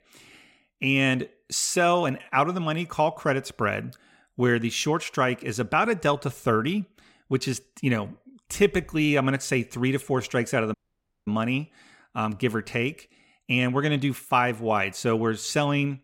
and sell an out of the money call credit spread where the short strike is about a delta 30 which is you know typically i'm gonna say three to four strikes out of the money um, give or take and we're gonna do five wide so we're selling